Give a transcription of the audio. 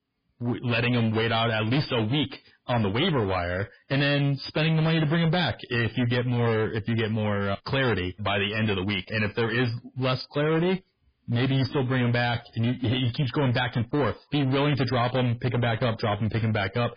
w- letting them wait out at least a week on the waiver wire and then spending the money to bring them back if you get more if you get more uh, clarity by the end of the week and if there is less clarity maybe you still bring them back and you he keeps going back and forth be willing to drop them pick them back up drop them pick them back up